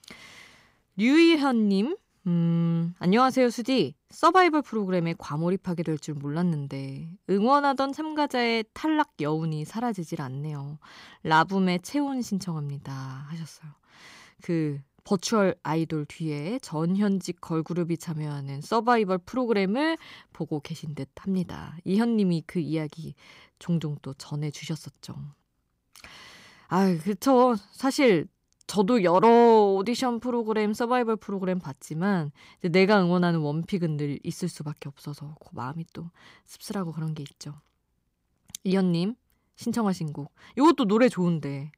류이현님, 음, 안녕하세요, 수지. 서바이벌 프로그램에 과몰입하게 될줄 몰랐는데 응원하던 참가자의 탈락 여운이 사라지질 않네요. 라붐에 채운 신청합니다 하셨어요. 그 버츄얼 아이돌 뒤에 전현직 걸그룹이 참여하는 서바이벌 프로그램을 보고 계신 듯 합니다. 이현님이 그 이야기 종종 또 전해 주셨었죠. 아 그렇죠 사실. 저도 여러 오디션 프로그램, 서바이벌 프로그램 봤지만, 이제 내가 응원하는 원픽은 늘 있을 수밖에 없어서, 그 마음이 또 씁쓸하고 그런 게 있죠. 이현님, 신청하신 곡. 이것도 노래 좋은데,